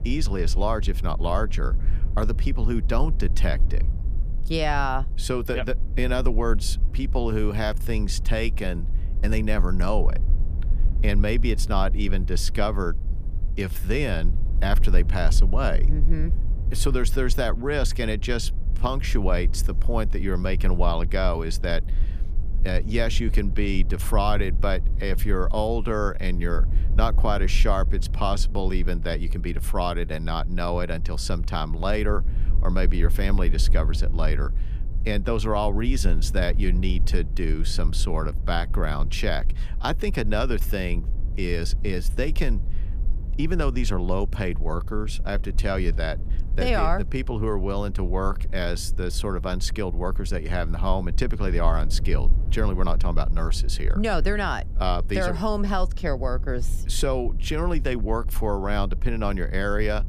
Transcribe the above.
easily as large, if not larger, are the people who don't detect it, yeah, so the, yep. the in other words, people who have things taken and they never know it, and maybe it's not even discovered if then after they pass away mm-hmm. so there's there's that risk, and it just punctuates the point that you were making a while ago is that uh, yes, you can be defrauded, but if you're older and you're not quite as sharp, it's possible even that you can be defrauded and not know it until sometime later, or maybe your family discovers it later and those are all reasons that you need to do some sort of background check. I think another thing is is they can. Even though these are low-paid workers, I have to tell you that, that they the, are. the people who are willing to work as the sort of unskilled workers that you have in the home, and typically they are unskilled. Generally, we're not talking about nurses here. No, they're not. Uh, these they're are home health care workers. So generally, they work for around, depending on your area,